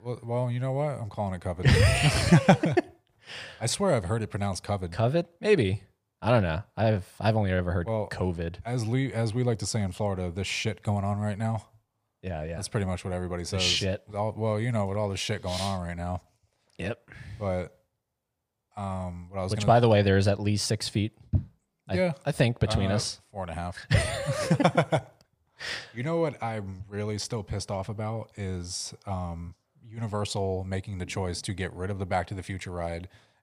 Well, well you know what? I'm calling it COVID. I swear I've heard it pronounced "covid." Covid? Maybe. I don't know. I've I've only ever heard well, "covid." As we, as we like to say in Florida, this shit going on right now. Yeah, yeah. That's pretty much what everybody the says. Shit. All, well, you know, with all the shit going on right now. Yep. But um, what I was which by th- the way, there is at least six feet. Yeah, I, I think between uh, us, uh, four and a half. you know what I'm really still pissed off about is um, Universal making the choice to get rid of the Back to the Future ride.